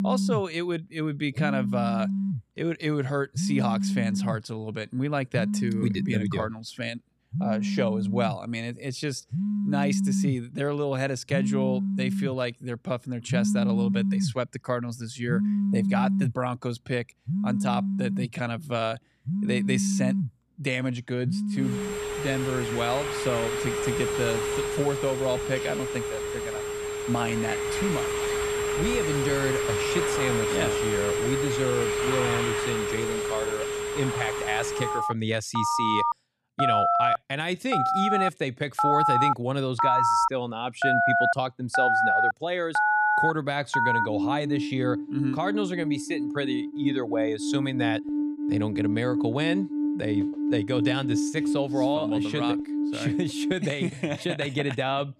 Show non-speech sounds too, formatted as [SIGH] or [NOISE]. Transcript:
Also, it would it would be kind of uh it would it would hurt Seahawks fans' hearts a little bit. And we like that too we did, being that we a did. Cardinals fan uh show as well. I mean, it, it's just Nice to see they are a little ahead of schedule. They feel like they're puffing their chest out a little bit. They swept the Cardinals this year. They've got the Broncos pick on top that they kind of uh, they they sent damaged goods to Denver as well. so to to get the th- fourth overall pick, I don't think that they're gonna mind that too much. We have endured a shit sandwich yeah. this year. We deserve Will Anderson, Jalen Carter, an impact ass kicker from the SEC. You know, I and I think even if they pick fourth, I think one of those guys is still an option. People talk themselves into other players. Quarterbacks are going to go high this year. Mm-hmm. Cardinals are going to be sitting pretty either way, assuming that they don't get a miracle win. They they go down to six overall. Uh, should, the rock. They, should, should they [LAUGHS] should they get a dub?